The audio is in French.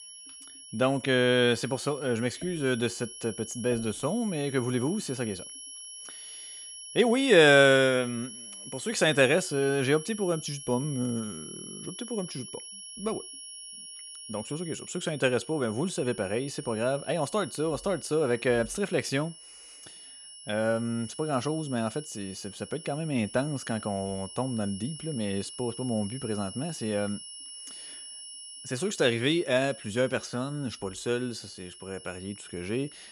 Donc, euh, c'est pour ça, euh, je m'excuse de cette petite baisse de son, mais que voulez-vous, c'est ça qui est ça. Et oui, euh, pour ceux qui ça intéresse, euh, j'ai opté pour un petit jus de pomme. Euh, j'ai opté pour un petit jus de pomme. Ben ouais. Donc, c'est ça ça. Pour ceux qui ça intéresse pas, ben vous le savez pareil, c'est pas grave. Hey, on start ça, on start ça avec euh, une petite réflexion. Euh, c'est pas grand-chose, mais en fait, c'est, c'est, ça peut être quand même intense quand on tombe dans le deep, là, mais c'est pas, c'est pas mon but présentement, c'est. Euh, c'est sûr que c'est arrivé à plusieurs personnes, je suis pas le seul, ça c'est, je pourrais parler de tout ce que j'ai. Euh,